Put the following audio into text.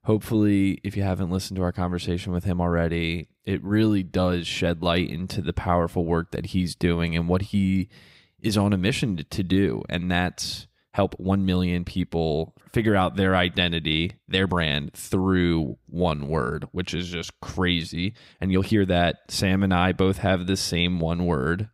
Hopefully, if you haven't listened to our conversation with him already, it really does shed light into the powerful work that he's doing and what he is on a mission to do. And that's help 1 million people figure out their identity, their brand through one word, which is just crazy. And you'll hear that Sam and I both have the same one word.